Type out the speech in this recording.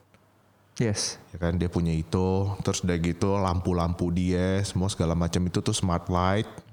Yes. Ya kan dia punya itu. Terus udah gitu lampu-lampu dia, semua segala macam itu tuh smart light